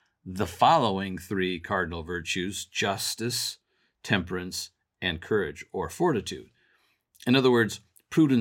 the following three cardinal virtues justice, temperance, and courage, or fortitude. In other words,